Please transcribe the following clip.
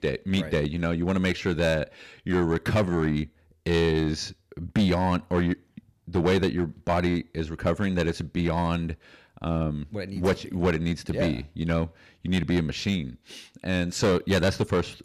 day meat right. day you know you want to make sure that your recovery is beyond or you, the way that your body is recovering that it's beyond um what it what, you, be. what it needs to yeah. be you know you need to be a machine and so yeah that's the first